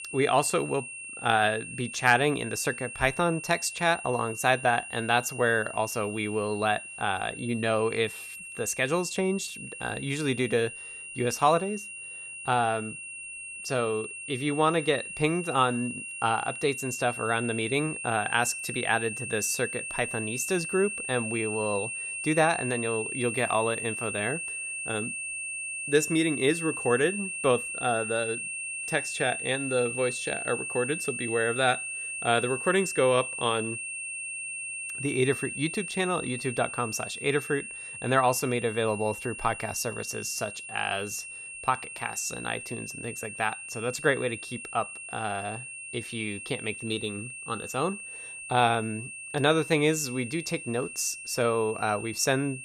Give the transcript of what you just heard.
we also will uh, be chatting in the Circuit Python text chat alongside that, and that's where also we will let uh, you know if the schedule's changed, uh, usually due to U.S. holidays. Um, so if you want to get pinged on uh, updates and stuff around the meeting, uh, ask to be added to the Circuit Pythonistas group, and we will do that, and then you'll you'll get all the info there. Um, this meeting is recorded, both uh, the Text chat and the voice chat are recorded, so beware of that. Uh, the recordings go up on the Adafruit YouTube channel, youtube.com slash Adafruit, and they're also made available through podcast services such as pocket casts and iTunes and things like that. So that's a great way to keep up uh, if you can't make the meeting on its own. Um another thing is we do take notes, so uh we send